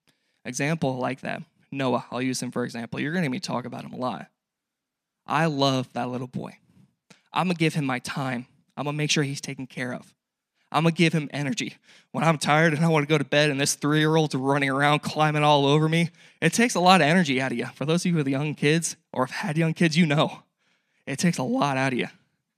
Example like that. Noah, I'll use him for example. You're going to hear me talk about him a lot. I love that little boy. I'm going to give him my time. I'm going to make sure he's taken care of. I'm going to give him energy. When I'm tired and I want to go to bed and this three year old's running around climbing all over me, it takes a lot of energy out of you. For those of you who are the young kids or have had young kids, you know, it takes a lot out of you.